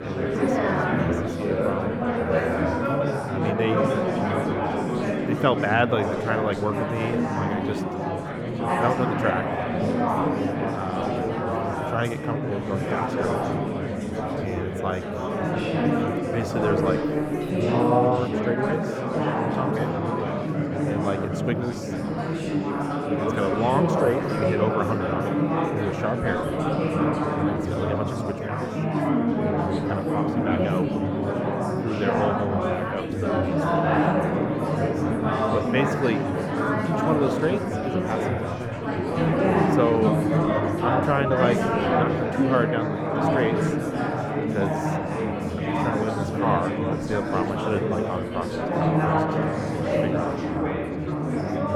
maybe that's the SCA's, SCCA's problem i don't know i mean they they felt bad like they're trying to like work with me i'm like i just like, I don't know the track. Um, I'm trying to get comfortable going faster. And it's like basically, there's like four straightaways at Thompson. Okay. And like, it squiggles. Like, it's got a long straight that you can hit over 100 on into a sharp hairpin. And then it's got like a bunch of switchbacks. And then it kind of pops you back out through their oval and back out to the main straight. Uh, but basically, each one of those straights is a passing zone, so I'm trying to like not go too hard down the, the straights because I'm just trying to learn this car. That's the other problem. I should have like autocross with this car first to like figure out the handling.